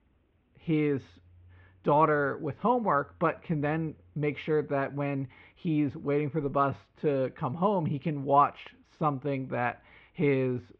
his daughter with homework, but can then make sure that when he's waiting for the bus to come home, he can watch something that his